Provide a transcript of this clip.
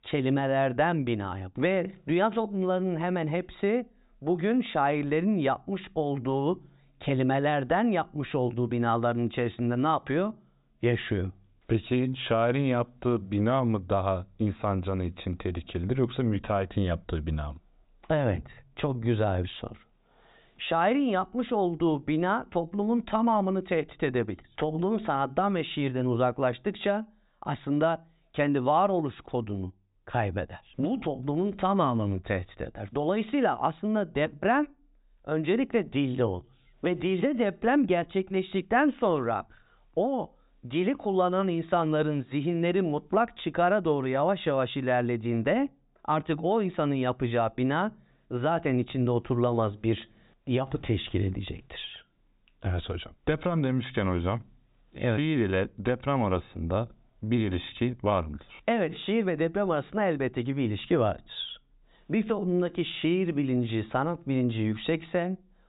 kelimelerden bina yapıyor. Ve dünya toplumlarının hemen hepsi bugün şairlerin yapmış olduğu kelimelerden yapmış olduğu binaların içerisinde ne yapıyor? Yaşıyor. Peki şairin yaptığı bina mı daha insan canı için tehlikelidir yoksa müteahhitin yaptığı bina mı? Evet, çok güzel bir soru. Şairin yapmış olduğu bina toplumun tamamını tehdit edebilir. Toplum sanattan ve şiirden uzaklaştıkça aslında kendi varoluş kodunu kaybeder. Bu toplumun tamamını tehdit eder. Dolayısıyla aslında deprem öncelikle dilde olur. Ve dilde deprem gerçekleştikten sonra o dili kullanan insanların zihinleri mutlak çıkara doğru yavaş yavaş ilerlediğinde Artık o insanın yapacağı bina Zaten içinde oturulamaz bir Yapı teşkil edecektir Evet hocam Deprem demişken hocam Şiir evet. ile deprem arasında Bir ilişki var mıdır? Evet şiir ve deprem arasında elbette ki bir ilişki vardır Bir toplumdaki şiir bilinci Sanat bilinci yüksekse